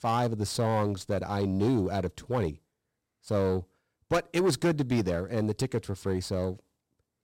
of the songs that I knew out of twenty. So, but it was good to be there, and the tickets were free. So,